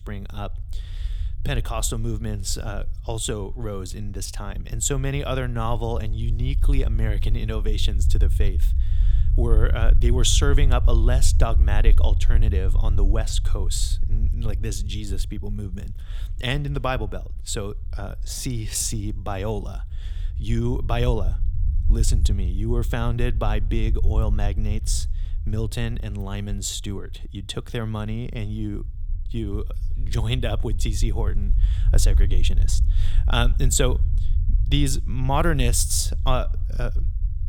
up. Pentecostal movements uh, also rose in this time, and so many other novel and uniquely American innovations to the faith. Were, uh, they were serving up a less dogmatic alternative on the West Coast, in, in, like this Jesus people movement, and in the Bible Belt. So, CC uh, C. Biola, you, Biola, listen to me. You were founded by big oil magnates, Milton and Lyman Stewart. You took their money and you, you joined up with T.C. Horton, a segregationist. Um, and so these modernists, uh, uh,